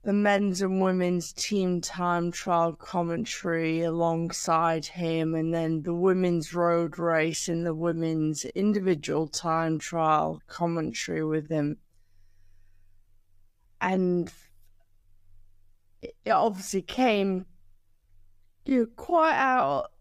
the men's and women's team time trial commentary alongside him, and then the women's road race and the women's individual time trial commentary with him." And it obviously came you know, quite out,